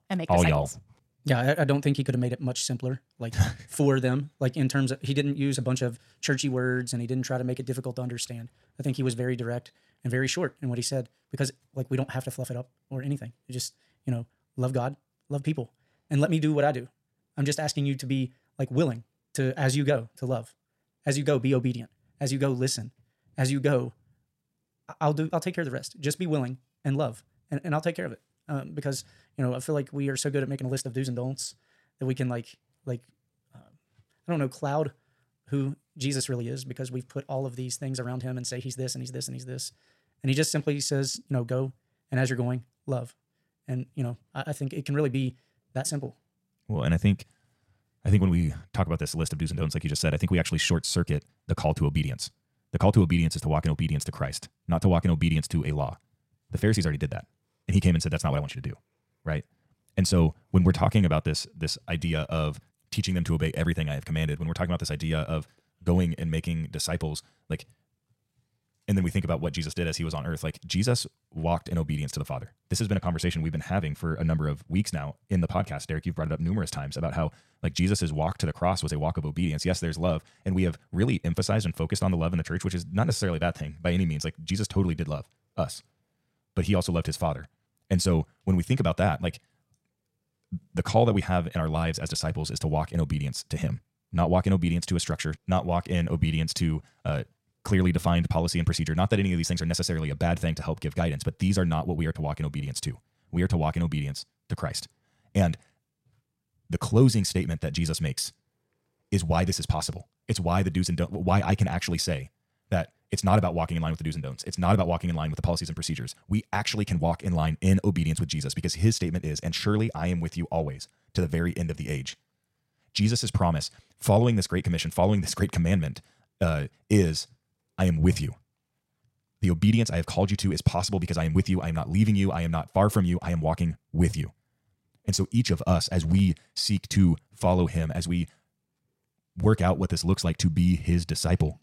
and make all disciples. Y'all. Yeah, I I don't think he could have made it much simpler, like for them. Like, in terms of, he didn't use a bunch of churchy words and he didn't try to make it difficult to understand. I think he was very direct and very short in what he said because, like, we don't have to fluff it up or anything. Just, you know, love God, love people, and let me do what I do. I'm just asking you to be, like, willing. To as you go to love, as you go be obedient, as you go listen, as you go. I'll do. I'll take care of the rest. Just be willing and love, and and I'll take care of it. Um, because, you know, I feel like we are so good at making a list of dos and don'ts that we can like, like. Uh, I don't know cloud, who jesus really is because we've put all of these things around him and say he's this and he's this and he's this and he just simply says you know go and as you're going love and you know i, I think it can really be that simple well and i think i think when we talk about this list of do's and don'ts like you just said i think we actually short circuit the call to obedience the call to obedience is to walk in obedience to christ not to walk in obedience to a law. The Pharisees already did that. And he came and said that's not what I want you to do. Right? And so when we're talking about this this idea of teaching them to obey everything I have commanded, when we're talking about this idea of going and making disciples like and then we think about what Jesus did as he was on earth, like Jesus walked in obedience to the Father. This has been a conversation we've been having for a number of weeks now in the podcast. Derek, you've brought it up numerous times about how like Jesus's walk to the cross was a walk of obedience. Yes, there's love, and we have really emphasized and focused on the love in the church, which is not necessarily a bad thing by any means. Like Jesus totally did love us, but he also loved his father. And so when we think about that, like the call that we have in our lives as disciples is to walk in obedience to Him, not walk in obedience to a structure, not walk in obedience to a clearly defined policy and procedure. Not that any of these things are necessarily a bad thing to help give guidance, but these are not what we are to walk in obedience to. We are to walk in obedience to Christ. And the closing statement that Jesus makes. Is why this is possible. It's why the do's and don'ts, why I can actually say that it's not about walking in line with the do's and don'ts. It's not about walking in line with the policies and procedures. We actually can walk in line in obedience with Jesus because his statement is, and surely I am with you always to the very end of the age. Jesus' promise, following this great commission, following this great commandment, uh, is. I am with you. The obedience I have called you to is possible because I am with you. I am not leaving you. I am not far from you. I am walking with you. And so, each of us, as we seek to follow him, as we work out what this looks like to be his disciple,